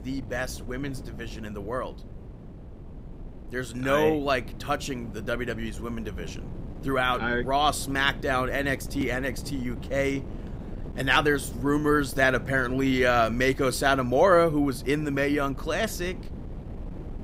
best women's division in the world there's no I, like touching the wwe's women division throughout I, raw smackdown nxt nxt uk and now there's rumors that apparently uh meiko satomura who was in the may young classic